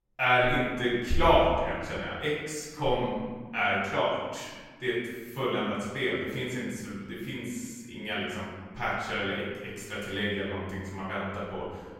Är inte klart än, känner jag. XCOM är klart. Det är ett fulländat spel, det finns inte Det finns inga liksom patchar eller ek- extra tillägg eller någonting som man väntar på.